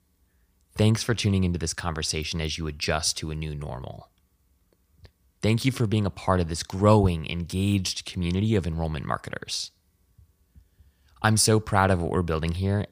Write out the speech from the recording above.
Thanks for tuning into this conversation as you adjust to a new normal. Thank you for being a part of this growing, engaged community of enrollment marketers. I'm so proud of what we're building here,